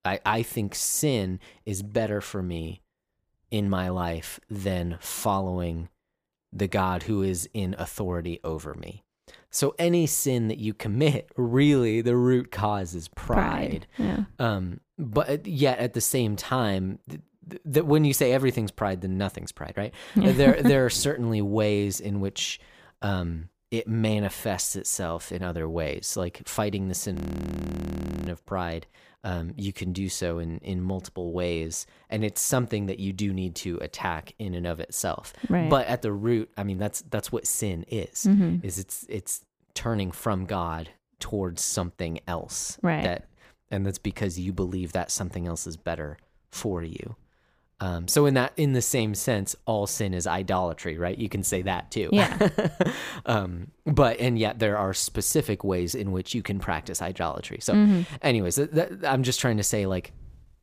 I, I think sin is better for me in my life than following the God who is in authority over me, so any sin that you commit, really the root cause is pride, pride yeah. um but yet at the same time th- th- when you say everything's pride, then nothing's pride right yeah. there there are certainly ways in which um it manifests itself in other ways, like fighting the sin of pride. Um, you can do so in, in multiple ways, and it's something that you do need to attack in and of itself. Right. But at the root, I mean that's that's what sin is mm-hmm. is it's, it's turning from God towards something else. right that, And that's because you believe that something else is better for you. Um, so in that in the same sense all sin is idolatry, right? You can say that too. Yeah. um but and yet there are specific ways in which you can practice idolatry. So mm-hmm. anyways, th- th- I'm just trying to say like